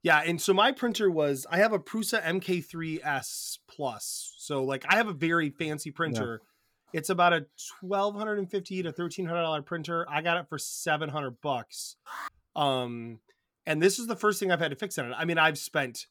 Yeah, and so my printer was I have a Prusa MK3 S Plus, so like I have a very fancy printer. Yeah. It's about a twelve hundred and fifty to thirteen hundred dollar printer. I got it for seven hundred bucks. Um, and this is the first thing I've had to fix on it. I mean, I've spent